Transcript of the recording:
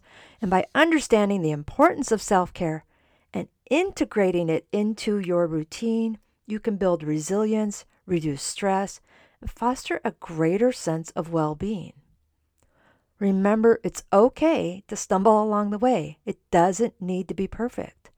and by understanding the importance of self-care and integrating it into your routine, you can build resilience, reduce stress, and foster a greater sense of well-being. Remember, it's okay to stumble along the way. It doesn't need to be perfect.